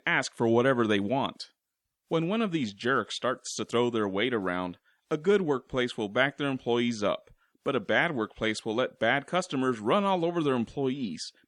ask for whatever they want. When one of these jerks starts to throw their weight around, a good workplace will back their employees up but a bad workplace will let bad customers run all over their employees